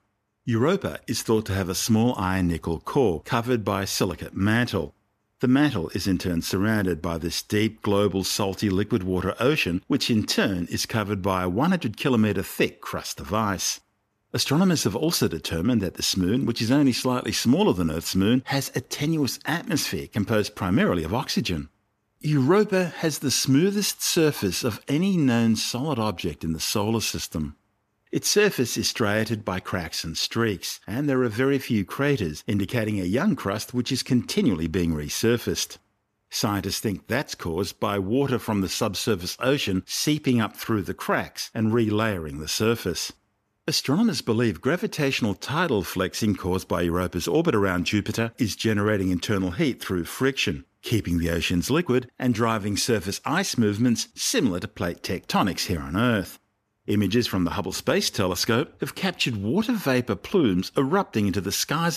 Europa is thought to have a small iron nickel core covered by a silicate mantle. The mantle is in turn surrounded by this deep, global salty liquid water ocean, which in turn is covered by a 100km thick crust of ice. Astronomers have also determined that this moon, which is only slightly smaller than Earth's moon, has a tenuous atmosphere composed primarily of oxygen. Europa has the smoothest surface of any known solid object in the solar system. Its surface is striated by cracks and streaks, and there are very few craters, indicating a young crust which is continually being resurfaced. Scientists think that's caused by water from the subsurface ocean seeping up through the cracks and relayering the surface. Astronomers believe gravitational tidal flexing caused by Europa's orbit around Jupiter is generating internal heat through friction, keeping the oceans liquid and driving surface ice movements similar to plate tectonics here on Earth. Images from the Hubble Space Telescope have captured water vapor plumes erupting into the skies